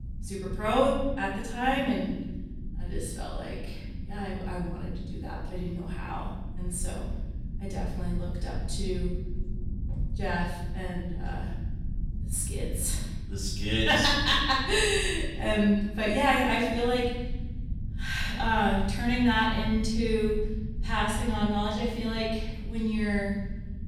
super pro at the time and I just felt like, yeah, I, I wanted to do that, but I didn't know how. And so I definitely looked up to Jeff and uh, the skids. The skids. and but yeah, I, I feel like uh, turning that into passing on knowledge i feel like when you're